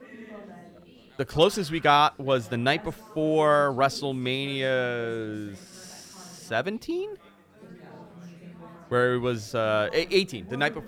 The closest we got was the night before WrestleMania 17, where it was uh, 18. The night